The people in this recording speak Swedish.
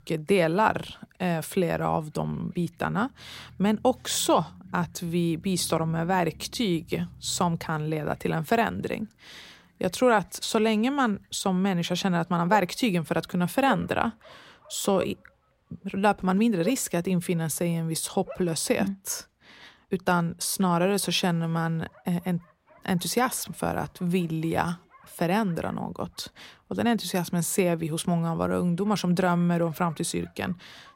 delar eh, flera av de bitarna. Men också att vi bistår med verktyg som kan leda till en förändring. Jag tror att så länge man som människa känner att man har verktygen för att kunna förändra så löper man mindre risk att infinna sig i en viss hopplöshet. Mm. Utan snarare så känner man en entusiasm för att vilja förändra något. Och Den entusiasmen ser vi hos många av våra ungdomar som drömmer om framtidsyrken